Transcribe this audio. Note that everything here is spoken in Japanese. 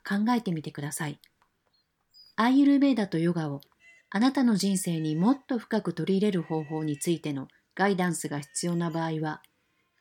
考えてみてください。アイルメイダとヨガを、あなたの人生にもっと深く取り入れる方法についてのガイダンスが必要な場合は